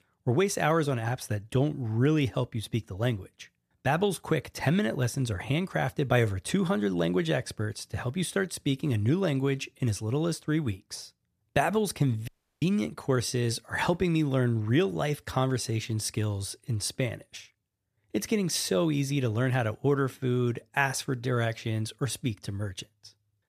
or waste hours on apps that don't really help you speak the language. Babel's quick 10 minute lessons are handcrafted by over 200 language experts to help you start speaking a new language in as little as three weeks. Babel's convenient courses are helping me learn real life conversation skills in Spanish. It's getting so easy to learn how to order food, ask for directions, or speak to merchants.